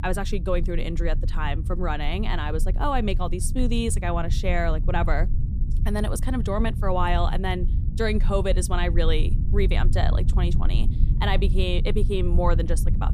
I was actually going through an injury at the time from running. And I was like, oh, I make all these smoothies, like, I want to share, like, whatever. And then it was kind of dormant for a while. And then during covid is when i really revamped it like 2020 and i became it became more than just like about